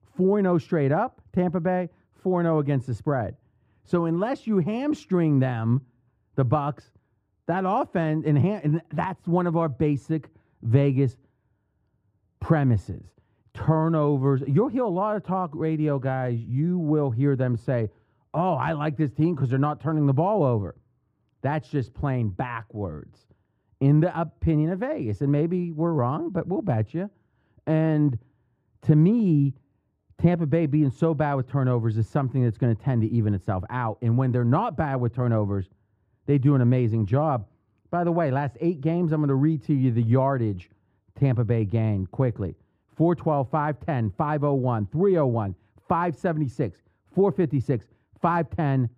four and zero straight up. Tampa Bay four and zero against the spread. So unless you hamstring them, the Bucks that offense and that's one of our basic Vegas premises. Turnovers. You'll hear a lot of talk radio guys. You will hear them say. Oh, I like this team because they're not turning the ball over. That's just playing backwards, in the opinion of Vegas. And maybe we're wrong, but we'll bet you. And to me, Tampa Bay being so bad with turnovers is something that's going to tend to even itself out. And when they're not bad with turnovers, they do an amazing job. By the way, last eight games, I'm going to read to you the yardage Tampa Bay gained quickly 412, 510, 501, 301, 576, 456. 5'10,